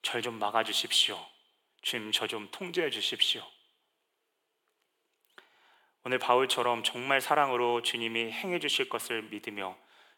절좀 막아 주십시오 주님 저좀 통제해 주십시오 오늘 바울처럼 정말 사랑으로 주님이 행해 주실 것을 믿으며